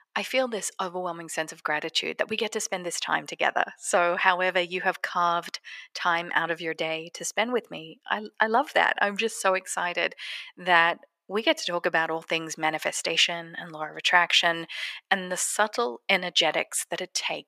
I feel this overwhelming sense of gratitude that we get to spend this time together. So, however, you have carved time out of your day to spend with me, I, I love that. I'm just so excited that we get to talk about all things manifestation and law of attraction and the subtle energetics that it